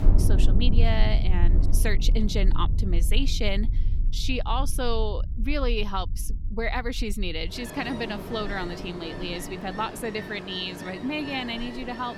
social media and search engine optimization, she also really helps wherever she's needed she's kind of been a floater on the team lately as we've had lots of different needs We're like megan i need you to